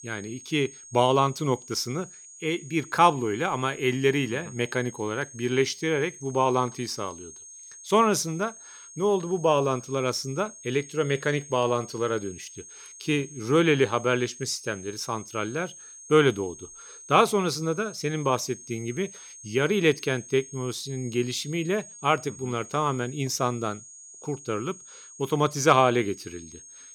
yani iki bağlantı noktasını bir kabloyla ama elleriyle Hı-hı. mekanik olarak birleştirerek bu bağlantıyı sağlıyordu. Sonrasında... Ne oldu bu bağlantılar aslında? Elektromekanik bağlantılara dönüştü. Ki röleli haberleşme sistemleri, santraller böyle doğdu. Daha sonrasında da senin bahsettiğin gibi yarı iletken teknolojisinin gelişimiyle artık bunlar tamamen insandan kurtarılıp otomatize hale getirildi.